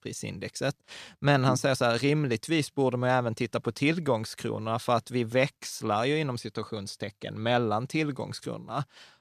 Men mm. han säger så här, rimligtvis borde man ju även titta på tillgångskronorna för att vi växlar ju inom situationstecken mellan tillgångskronorna.